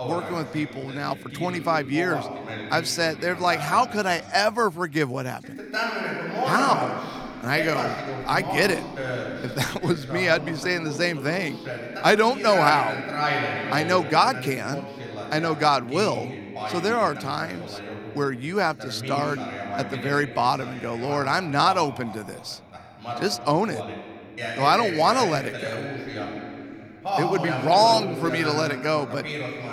working with people now for 25 years, I've said, they're like, how could I ever forgive what happened? How? And I go, I get it. If that was me, I'd be saying the same thing. I don't know how. I know God can. I know God will. So there are times where you have to start at the very bottom and go, Lord, I'm not open to this. Just own it. Go, I don't want to let it go. It would be wrong for me to let it go, but